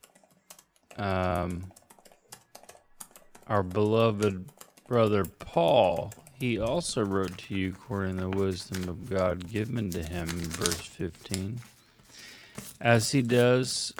Um, our beloved brother Paul, he also wrote to you according to the wisdom of God given to him in verse 15, as he does